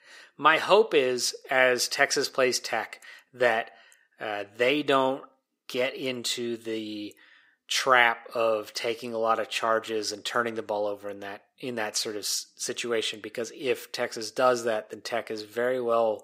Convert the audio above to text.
my hope is as Texas plays Tech that uh, they don't get into the trap of taking a lot of charges and turning the ball over in that in that sort of situation. Because if Texas does that, then Tech is very well.